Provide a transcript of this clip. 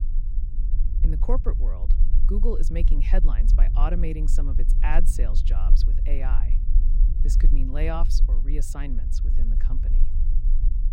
In the corporate world, Google is making headlines by automating some of its ad sales jobs with AI. This could mean layoffs or reassignments within the company.